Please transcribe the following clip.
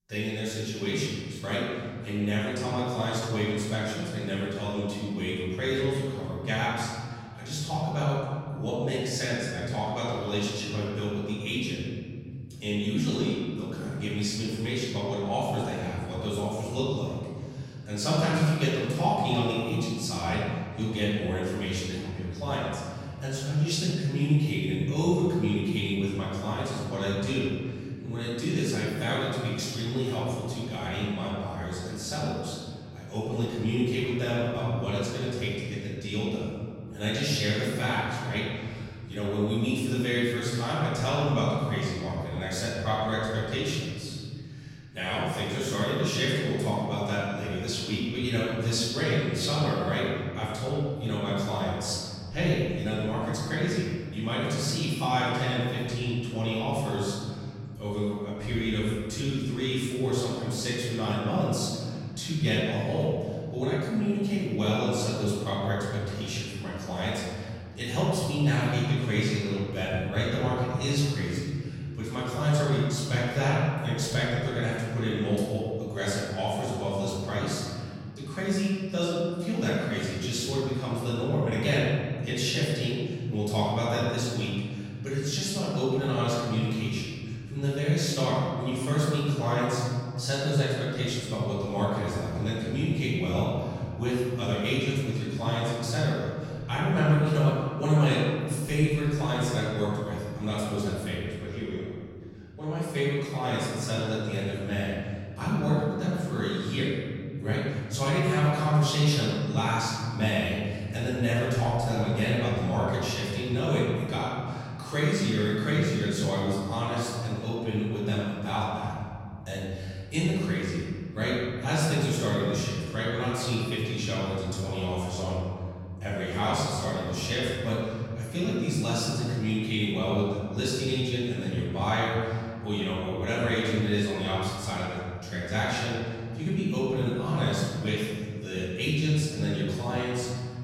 thing in their situation is, right? I never tell my clients to waive inspections. I never tell them to waive appraisals or cover gaps. I just talk about what makes sense and I talk about the relationship I've built with the agent. And usually they'll kind of give me some information about what offers they have, what those offers look like. And sometimes, if you get them talking on the agent side, you'll get more information to help your clients. And so, I just think communicating and over communicating with my clients is what I do. And when I do this, I've found it to be extremely helpful to guiding my buyers and sellers. I openly communicate with them about what it's going to take to get the deal done. And I just share the facts, right? You know, when we meet for the very first time, I tell them about the crazy market and I set proper expectations now things are starting to shift and we'll talk about that later this week but you know this spring summer right i've told you know my clients hey you know the market's crazy you might have to see 5 10 15 20 offers over a period of two three four sometimes six or nine months to get a home but when i communicate well and set those proper expectation for my clients it helps me navigate the crazy a little better, right? The market is crazy. But if my clients already expect that and expect that they're gonna to have to put in multiple aggressive offers above list price, the crazy doesn't feel that crazy. It just sort of becomes the norm. And again, it's shifting, and we'll talk about that this week. But it's just about open and honest communication. From the very start, when you first meet clients, set those expectations about what the market is like and then communicate well with other agents with your clients etc i remember you know one of my favorite clients that i've worked with i'm not supposed to have favorites but here we are one of my favorite clients that settled at the end of may i worked with them for a year right so i didn't have a conversation last may and then never talk to them again about the market shifting no it, it got crazier and crazier and so i was honest and open with them about that and in the crazy right as things are starting to shift right we're not seeing 50 showings and 20 offers on every house it's starting to shift but i feel like these lessons in communicating well with the listing agent and then your buyer or you know or whatever agent it is on the opposite side of the transaction if you can be open and honest with the agents and then your clients